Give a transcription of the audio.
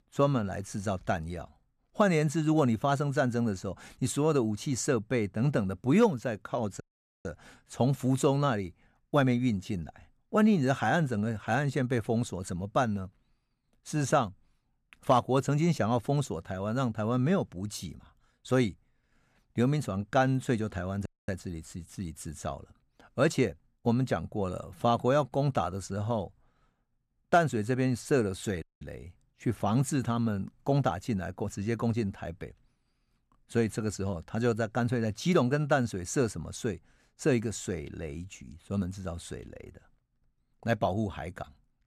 专门来制造弹药。换言之，如果你发生战争的时候，你所有的武器设备等等的，不用再靠着从福州那里外面运进来。万一你的海岸整个海岸线被封锁，怎么办呢？事实上，法国曾经想要封锁台湾，让台湾没有补给嘛。所以，刘铭传干脆就台湾在这里自己自,己自己制造了。而且我们讲过了，法国要攻打的时候。淡水这边设了水雷，去防止他们攻打进来，过，直接攻进台北。所以这个时候，他就在干脆在基隆跟淡水设什么水，设一个水雷局，专门制造水雷的，来保护海港